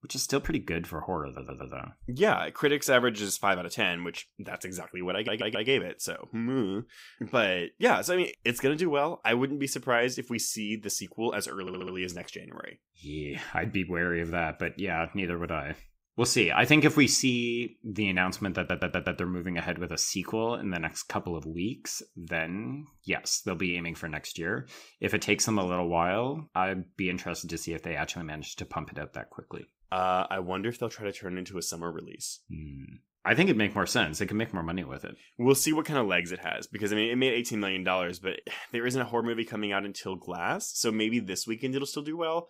which is still pretty good for horror, though. Yeah, critics average is five out of ten, which that's exactly what I gave it. So, but yeah, so I mean, it's going to do well. I wouldn't be surprised if we. See the sequel as early as next January. Yeah, I'd be wary of that, but yeah, neither would I. We'll see. I think if we see the announcement that they're moving ahead with a sequel in the next couple of weeks, then yes, they'll be aiming for next year. If it takes them a little while, I'd be interested to see if they actually manage to pump it out that quickly. Uh, I wonder if they'll try to turn it into a summer release. Mm. I think it'd make more sense. It can make more money with it. We'll see what kind of legs it has because, I mean, it made $18 million, but there isn't a horror movie coming out until Glass. So maybe this weekend it'll still do well,